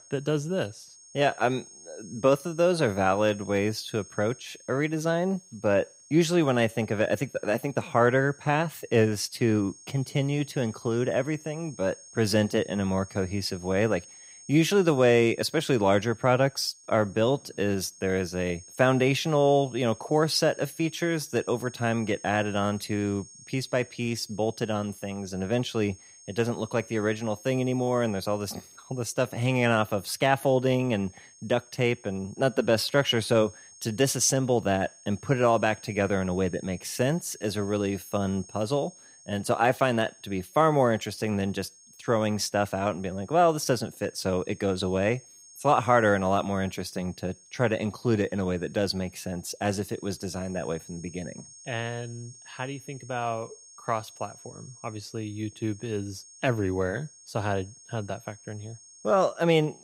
that does this. Yeah, um, both of those are valid ways to approach a redesign. But usually, when I think of it, I think I think the harder path is to continue to include everything but present it in a more cohesive way, like usually the way especially larger products are built is there is a foundational you know core set of features that over time get added on to piece by piece bolted on things and eventually it doesn't look like the original thing anymore and there's all this all this stuff hanging off of scaffolding and duct tape and not the best structure so to disassemble that and put it all back together in a way that makes sense is a really fun puzzle and so i find that to be far more interesting than just throwing stuff out and being like well this doesn't fit so it goes away it's a lot harder and a lot more interesting to try to include it in a way that does make sense as if it was designed that way from the beginning and how do you think about cross-platform obviously YouTube is everywhere so how did how that factor in here well I mean